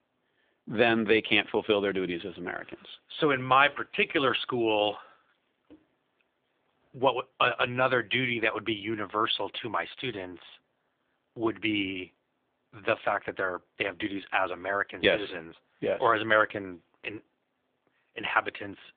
then they can't fulfill their duties as Americans. So in my particular school, what w- a- another duty that would be universal to my students would be the fact that they're, they have duties as American yes. citizens, yes. or as American... In- Inhabitants